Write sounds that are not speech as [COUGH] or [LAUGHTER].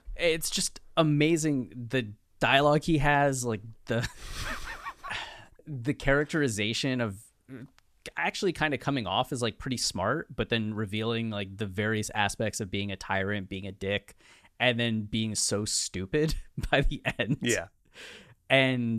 it's just amazing. The dialogue he has like the [LAUGHS] the characterization of actually kind of coming off as like pretty smart but then revealing like the various aspects of being a tyrant, being a dick and then being so stupid by the end. Yeah. And